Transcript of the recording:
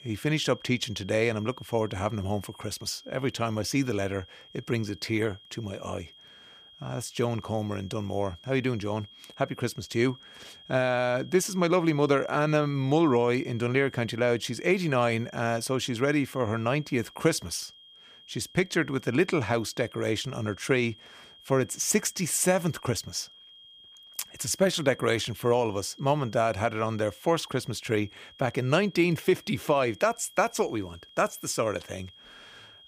he finished up teaching today, and I'm looking forward to having him home for Christmas. Every time I see the letter, it brings a tear to my eye. Uh, that's Joan Comer in Dunmore. How are you doing, Joan? Happy Christmas to you. Uh, this is my lovely mother, Anna Mulroy, in Dunlear County Louth. She's 89, uh, so she's ready for her 90th Christmas. She's pictured with a little house decoration on her tree. For its 67th Christmas. It's a special decoration for all of us. Mom and Dad had it on their first Christmas tree back in 1955. That's, that's what we want. That's the sort of thing.